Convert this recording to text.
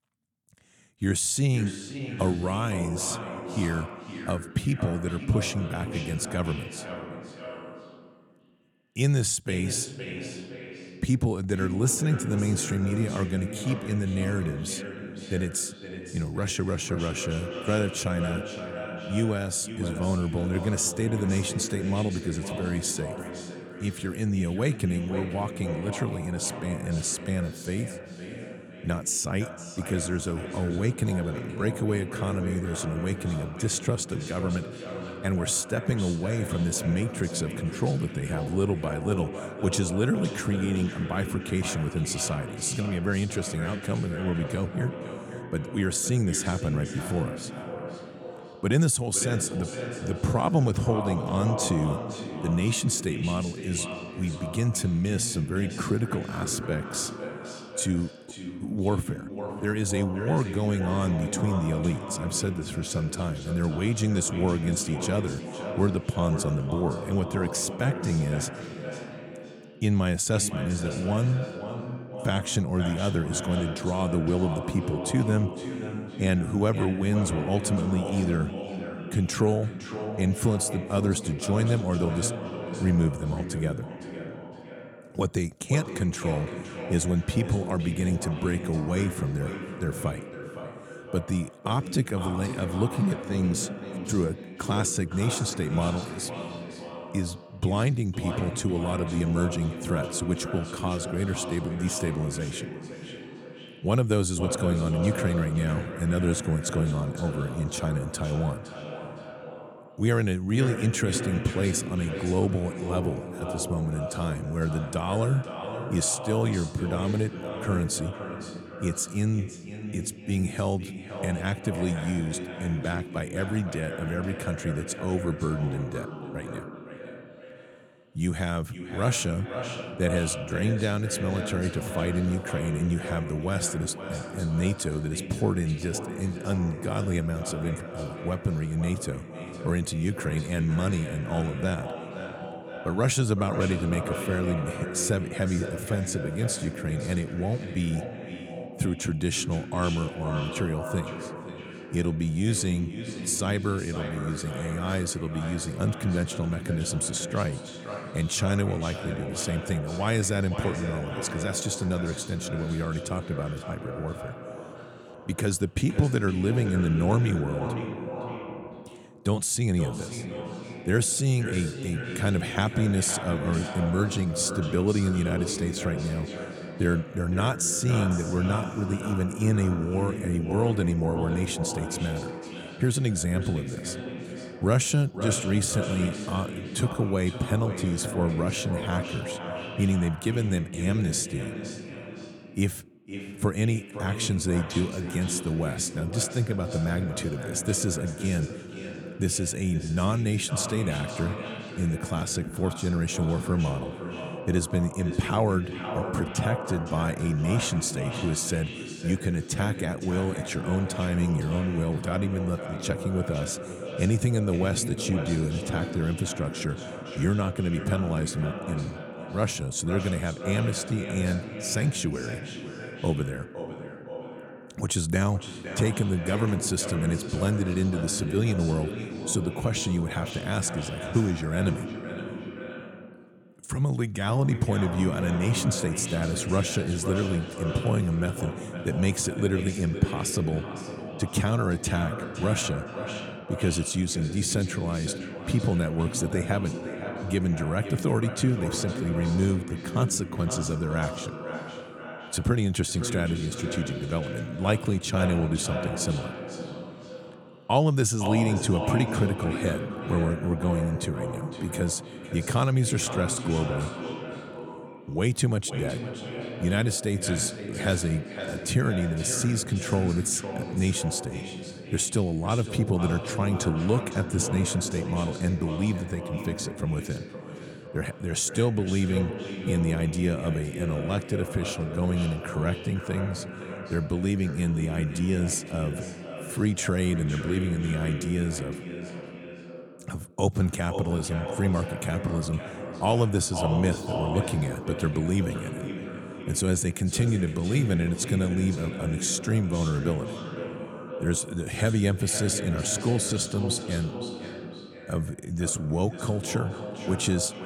you're seeing a rise here of people that are pushing back against governments. In this space, people that are listening to the mainstream media are going to keep in the narratives that it's you know Russia, Russia, Russia, threat of China, U.S. is vulnerable. They're going to stay to the nation-state model because it's very safe. If you're in the awakening, we're walking literally in a span in a span of faith, not sight, because there's a, a awakening of a breakaway economy. There's an awakening of distrust of government. And we're stepping away from this matrix of control that they have little by little, which is literally creating a bifurcation within society. This is going to be a very interesting outcome where we go here, but we are seeing this happen right before us. But in this whole sense, the, the problem with holding on to the nation state model is we begin to miss some very critical aspects to warfare. There is a war going on between the elites. I've said this for some time, and they're waging this war against each other. We're the pawns on the board. And what they're expecting is, in my assessment, is that one faction or the other is going to draw the will of the people to them. And whoever wins will ultimately either control, influence the others to join them, or they'll just remove them altogether. What they can't control is when people are beginning to break away from their their fight but the optic of la- of looking at things through a classic nation state model is is blinding people to a lot of the emerging threats which will cause greater stable destabilization one of those is what's going on in ukraine right now and another is what's going on over in china and taiwan we are in a really interesting place on a global level at this moment in time where the dollar is still your predominant currency? It's in. It's being held and actively used and backed by every debt of every country that's overburdened in debt right now. You have Russia that has drained down its military to fight in Ukraine, and you have the West that is and, and NATO that has poured in just in ungodly amounts of infra, of weaponry in NATO or into Ukraine and money and all of that. But Russia's about ready to make a fairly heavy offensive against Ukraine and it won't be through traditional armor or material things. It'll be using cyber, it'll be using AIs, it'll be using unconventional mechanisms to strike and China will likely do the same thing. Now why is that important in all of this? Because that's just another extension of what we already talked about is hybrid warfare. Because the people that are living in the normie world don't see any of this they're seeing a, a kind of happiness of our emerging stability in the united states right now they're they're not seeing that we're not really even in a war a world anymore where nation states matter here's an example of this russia just recently uh, took away penalties for russian hackers meaning they've given them amnesty if for any actions they do against the west now just think about the magnitude of this this is again this is a non nation state actor in the classic fourth generation warfare model that has been empowered or protected by a nation state who has said, you can attack at will at your own timing, your own will, without even checking with us. Anything in the West that you do and attack their infrastructure, you're not going to be penalized in, in Russia. So they're going to have amnesty and sanctuary over there. Which has now taken the government system and it's blended it into the civilian world. So the question you would have to ask is, like, who is your enemy? From a legality point of view, on a nation state status, Russia is literally employing a method that makes it literally impossible to counterattack Russia because it's using decentralized people networks that they haven't given direct authority to. They've simply removed the consequences of their action. It's a pretty interesting strategy and strategic development. Likely, China will do something similar. All of this is leading to a pretty critical head where we're, we're going into right now because the economies are stressed globally, way too much debt. The United States is, has a, a tyranny that has seized control of its nation state. There's still a lot of people that are trying to look at this nation state model and believe that they can fix it from within. They're, they're still believing. In the idea of a an elected official going in and correcting things, they're believing in the ideas of free trade, and they're believing in the ideas of of open capitalism, free market capitalism. All of this is a myth that we're looking at, but they're believing in it. And so, as they continue to believe in it, it's going to leave a, an extreme vulnerability. There's a the heavy emphasis in our school systems and of this woke culture, which is